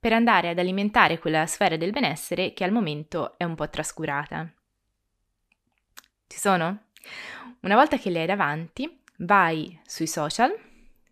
Per andare ad alimentare quella sfera del benessere che al momento è un po' trascurata. Ci sono? Una volta che le hai davanti, vai sui social,